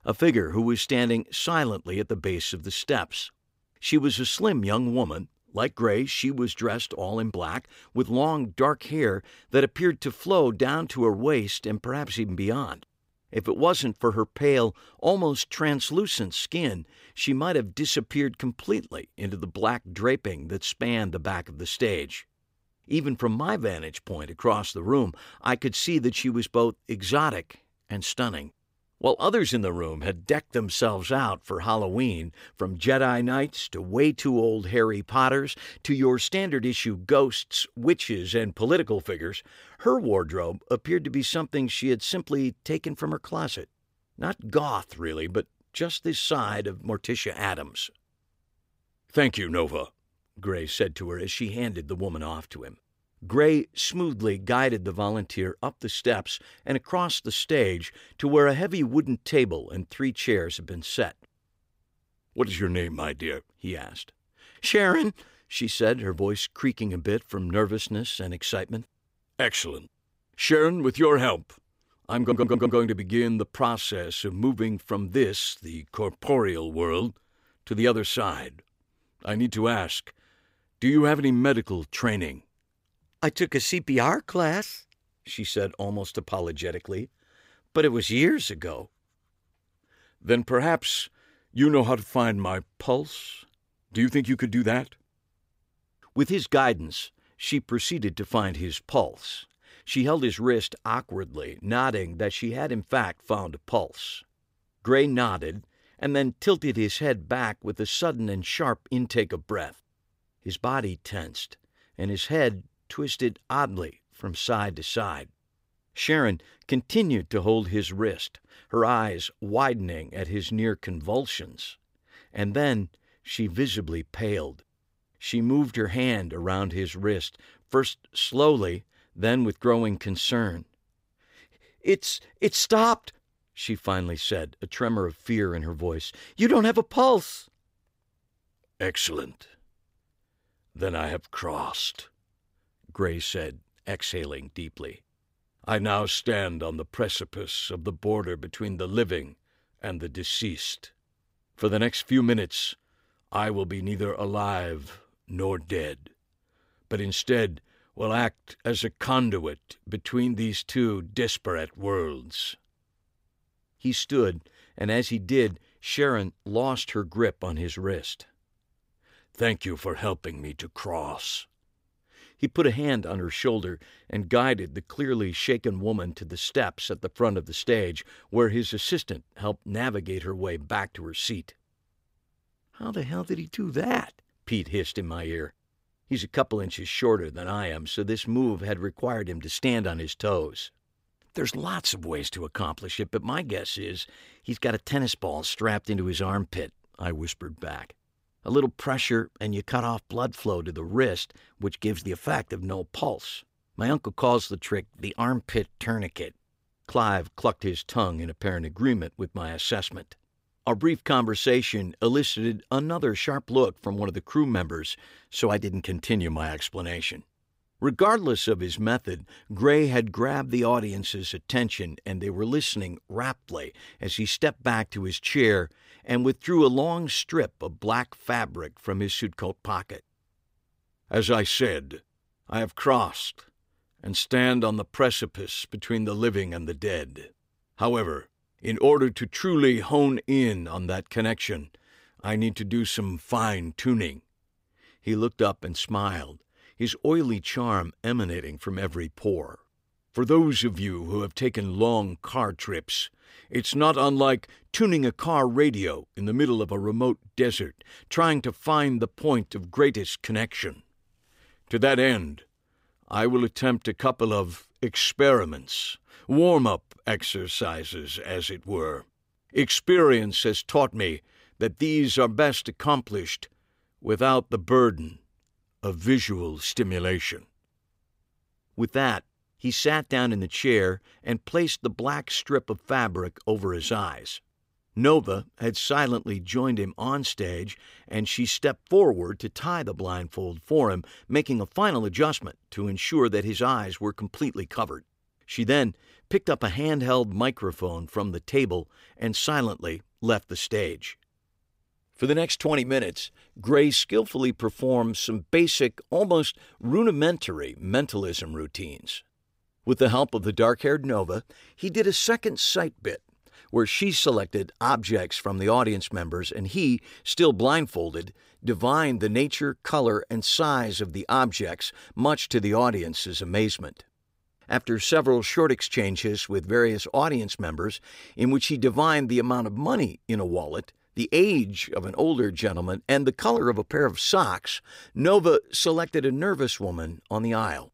a figure who was standing silently at the base of the steps. She was a slim young woman like Grace, she was dressed all in black, with long, dark hair that appeared to flow down to her waist and perhaps even beyond. If it wasn't for her pale, almost translucent, skin she might have disappeared completely into the black draping that spanned the back of the stage. Even from my vantage point across the room I could see that she was both exotic and stunning. While others in the room had decked themselves out for Halloween, from Jedi Knights to Way Too Old Harry Potters to your standard issue ghosts, witches, and political figures, her wardrobe appeared to be something she had simply taken from her closet. Not goth, really, but just this side of Morticia Adams. Thank you, Nova, Gray said to her as she handed the woman off to him. Grey smoothly guided the volunteer up the steps and across the stage to where a heavy wooden table and three chairs had been set. What is your name, my dear? he asked. Sharon, she said, her voice creaking a bit from nervousness and excitement. Excellent. Sharon, with your help, I'm going to begin the process of moving from this, the corporeal world, to the other side. I need to ask, do you have any medical training? I took a CPR class, she said almost apologetically, but it was years ago. Then perhaps you know how to find my pulse. Do you think you could do that? With his guidance, she proceeded to find his pulse. She held his wrist awkwardly, nodding that she had, in fact, found a pulse. Gray nodded and then tilted his head back with a sudden and sharp intake of breath. His body tensed and his head twisted oddly from side to side sharon continued to hold his wrist her eyes widening at his near convulsions and then she visibly paled she moved her hand around his wrist first slowly then with growing concern it's it's stopped she finally said a tremor of fear in her voice you don't have a pulse excellent then i have crossed Grey said, exhaling deeply. I now stand on the precipice of the border between the living and the deceased. For the next few minutes I will be neither alive nor dead, but instead will act as a conduit between these two disparate worlds. He stood, and as he did, Sharon lost her grip on his wrist. Thank you for helping me to cross. He put a hand on her shoulder and guided the clearly shaken woman to the steps at the front of the stage, where his assistant helped navigate her way back to her seat. "How the hell did he do that?" Pete hissed in my ear. He's a couple inches shorter than I am, so this move had required him to stand on his toes. "There's lots of ways to accomplish it, but my guess is he's got a tennis ball strapped into his armpit," I whispered back. A little pressure and you cut off blood flow to the wrist, which gives the effect of no pulse. My uncle calls the trick the armpit tourniquet. Clive clucked his tongue in apparent agreement with my assessment. Our brief conversation elicited another sharp look from one of the crew members, so I didn't continue my explanation. Regardless of his method, Gray had grabbed the audience's attention and they were listening raptly as he stepped back to his chair and withdrew a long strip of black fabric from his suitcoat pocket. As I said, I have crossed and stand on the precipice between the living and the dead. However, in order to truly hone in on that connection, I need to do some fine tuning. He looked up and smiled. His oily charm emanating from every pore. For those of you who have taken long car trips, it's not unlike tuning a car radio in the middle of a remote desert, trying to find the point of greatest connection. To that end, I will attempt a couple of experiments, warm up exercises, as it were. Experience has taught me that these are best accomplished without the burden. A visual stimulation. With that, he sat down in the chair and placed the black strip of fabric over his eyes. Nova had silently joined him on stage, and she stepped forward to tie the blindfold for him, making a final adjustment to ensure that his eyes were completely covered. She then picked up a handheld microphone from the table and silently left the stage. For the next 20 minutes, Gray skillfully performed some basic, almost rudimentary, mentalism routines. With the help of the dark haired Nova, he did a second sight bit, where she selected objects from the audience members and he, still blindfolded, divined the nature, color, and size of the objects, much to the audience's amazement. After several short exchanges with various audience members, in which he divined the amount of money in a wallet, the age of an older gentleman and the color of a pair of socks, Nova selected a nervous woman on the aisle.